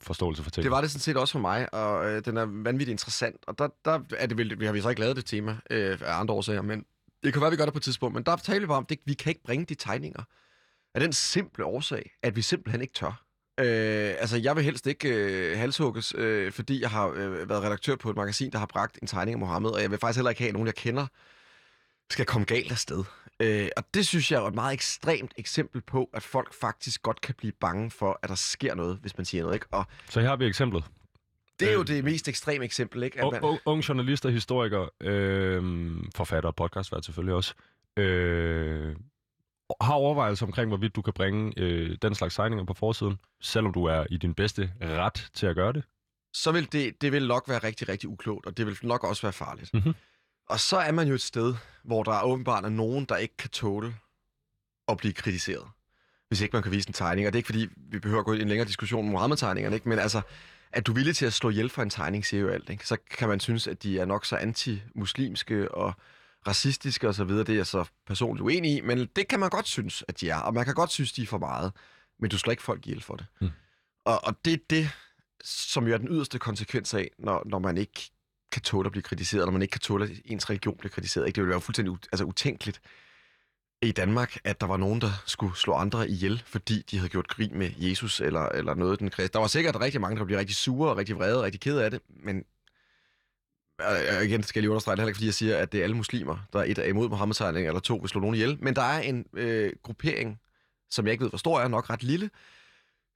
forståelse for ting. Det var det sådan set også for mig, og øh, den er vanvittigt interessant. Og der, der er det vel, vi har så ikke lavet det tema af øh, andre årsager, men det kunne være, vi gør det på et tidspunkt. Men der taler vi bare om, at vi kan ikke bringe de tegninger af den simple årsag, at vi simpelthen ikke tør. Øh, altså, jeg vil helst ikke øh, halshukkes, øh, fordi jeg har øh, været redaktør på et magasin, der har bragt en tegning af Mohammed, og jeg vil faktisk heller ikke have at nogen, jeg kender, skal komme galt afsted. sted. Øh, og det synes jeg er et meget ekstremt eksempel på, at folk faktisk godt kan blive bange for, at der sker noget, hvis man siger noget. Ikke? Og Så her har vi eksemplet. Det er jo øh, det mest ekstreme eksempel, ikke? At man, unge journalister, historikere, øh, forfatter og podcastfærd selvfølgelig også. Øh, har overvejelser omkring, hvorvidt du kan bringe øh, den slags tegninger på forsiden, selvom du er i din bedste ret til at gøre det? Så vil det, det vil nok være rigtig, rigtig uklogt, og det vil nok også være farligt. Mm-hmm. Og så er man jo et sted, hvor der er åbenbart er nogen, der ikke kan tåle at blive kritiseret, hvis ikke man kan vise en tegning. Og det er ikke, fordi vi behøver at gå i en længere diskussion om Mohammed-tegningerne, men altså, at du er villig til at slå hjælp for en tegning, siger jo alt. Ikke? Så kan man synes, at de er nok så anti-muslimske og racistiske og så videre, det er jeg så personligt uenig i, men det kan man godt synes, at de er, og man kan godt synes, at de er for meget, men du skal ikke folk hjælpe for det. Hmm. Og, og, det er det, som jo er den yderste konsekvens af, når, når, man ikke kan tåle at blive kritiseret, når man ikke kan tåle, at ens religion bliver kritiseret. Det ville være fuldstændig ut, altså utænkeligt i Danmark, at der var nogen, der skulle slå andre ihjel, fordi de havde gjort krig med Jesus eller, eller noget. Af den der var sikkert rigtig mange, der blev rigtig sure og rigtig vrede og rigtig ked af det, men og igen det skal jeg lige understrege, det heller ikke fordi, jeg siger, at det er alle muslimer, der er et, der imod Mohammed tegning, eller to vil slå nogen ihjel. Men der er en øh, gruppering, som jeg ikke ved, hvor stor er, nok ret lille,